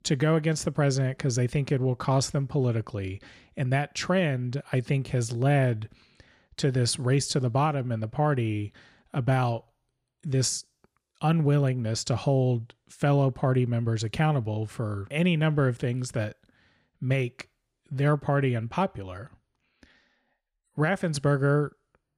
to go against the president because they think it will cost them politically. And that trend, I think, has led to this race to the bottom in the party about this unwillingness to hold fellow party members accountable for any number of things that make their party unpopular. Raffensberger